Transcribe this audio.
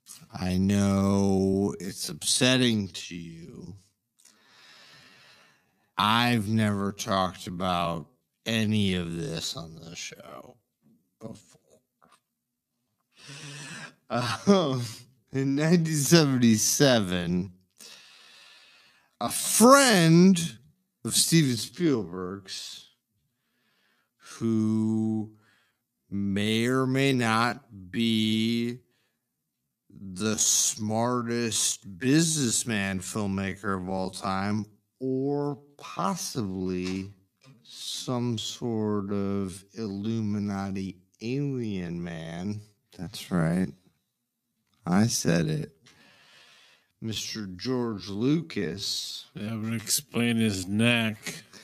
I know it's upsetting to you. I've never talked about any of this on the show. Um, in 1977, a friend of Steven Spielberg's, who may or may not be the smartest businessman filmmaker of all time, or possibly some sort of Illuminati alien man. That's right. I said it. Mr. George Lucas. That would explain his neck.